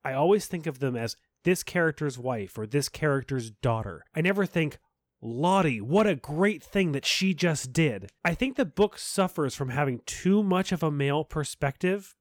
I always think of them as this character's wife or this character's daughter. I never think, Lottie, what a great thing that she just did. I think the book suffers from having too much of a male perspective,